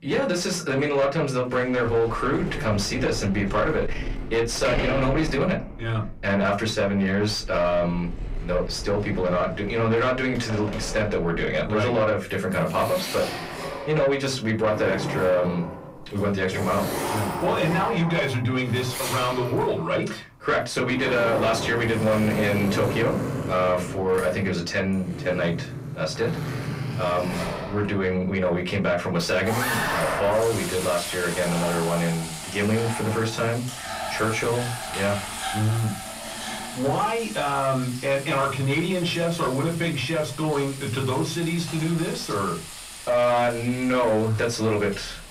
Yeah. This is. I mean, a lot of times they'll bring their whole crew to come see this and be a part of it. It's uh, you know nobody's doing it. Yeah. And after seven years, um no, still people are not. Do, you know, they're not doing it to the extent that we're doing it. There's right. a lot of different kind of pop-ups, but you know we just we brought that extra um we went the extra mile yeah well and now you guys are doing this around the world right correct so we did a last year we did one in tokyo uh for i think it was a 10 10 night uh, stint um we're doing you know we came back from wasagami in the fall we did last year again another one in gimli for the first time churchill yeah mm-hmm. why um and and our canadian chefs are winnipeg chefs going to those cities to do this or uh no that's a little bit